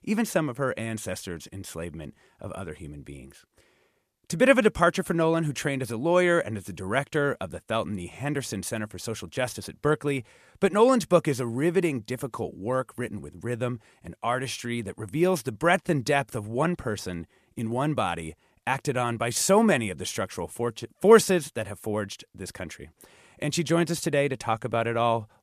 even some of her ancestors' enslavement of other human beings. It's a bit of a departure for Nolan, who trained as a lawyer and as the director of the Felton E. Henderson Center for Social Justice at Berkeley. But Nolan's book is a riveting, difficult work written with rhythm and artistry that reveals the breadth and depth of one person in one body. Acted on by so many of the structural for- forces that have forged this country. And she joins us today to talk about it all.